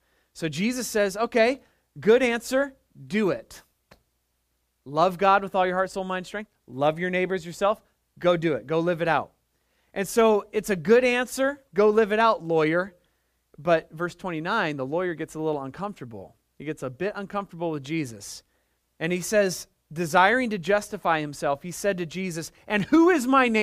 so jesus says okay good answer do it love god with all your heart soul mind strength love your neighbors yourself go do it go live it out and so it's a good answer go live it out lawyer but verse 29 the lawyer gets a little uncomfortable he gets a bit uncomfortable with jesus and he says desiring to justify himself he said to jesus and who is my